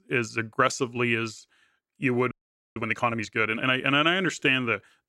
as aggressively as you would when the economy's good and and I and I understand the